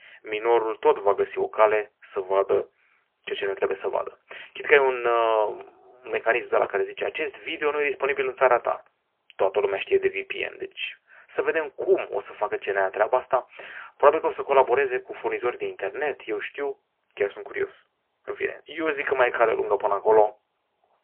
minorul tot va găsi o cale să vadă ce ce nu trebuie să vadă. Chit că e un, uh, un mecanism de la care zice acest video nu e disponibil în țara ta. Toată lumea știe de VPN, deci să vedem cum o să facă ce a treaba asta. Probabil că o să colaboreze cu furnizori de internet, eu știu, chiar sunt curios. În fine, eu zic că mai care lungă până acolo.